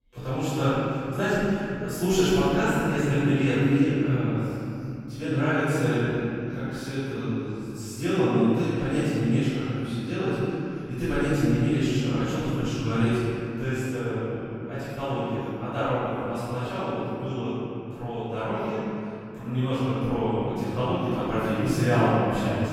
Потому что, знаете, слушаешь подкасты несколько лет и тебе нравится, как все это сделано, но ты понятия не имеешь, как это все делать, и ты понятия не имеешь, о чем ты хочешь говорить. То есть о технологиях, о дорогах. У нас поначалу вот было про дороги, немножко про технологии, там про фильмы, сериалы мы